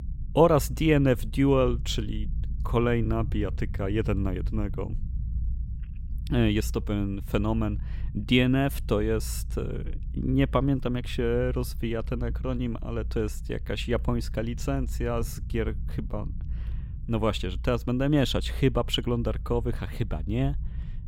Oraz DNF Duel, czyli kolejna biotyka jeden na jednego. Jest to pewien fenomen. DNF to jest. Nie pamiętam jak się rozwija ten akronim, ale to jest jakaś japońska licencja z gier chyba. No właśnie, że teraz będę mieszać chyba przeglądarkowych, a chyba nie.